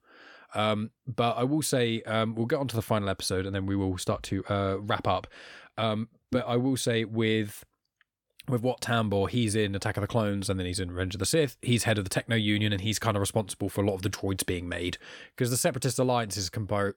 Um, but i will say um we'll get on to the final episode and then we will start to uh wrap up um but i will say with with what tambor he's in attack of the clones and then he's in revenge of the sith he's head of the techno union and he's kind of responsible for a lot of the droids being made because the separatist alliance is compar-